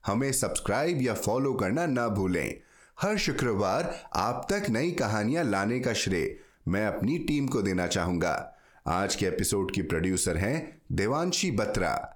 हमें सब्सक्राइब या फॉलो करना ना भूलें हर शुक्रवार आप तक नई कहानियां लाने का श्रेय मैं अपनी टीम को देना चाहूंगा आज के एपिसोड की प्रोड्यूसर हैं देवांशी बत्रा